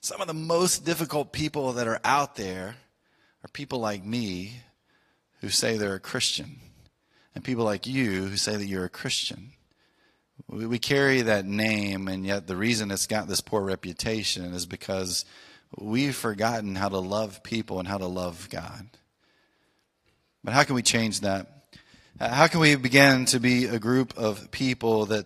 some of the most difficult people that are out there are people like me who say they're a Christian and people like you who say that you're a Christian. We carry that name, and yet the reason it's got this poor reputation is because we've forgotten how to love people and how to love God. But how can we change that? How can we begin to be a group of people that,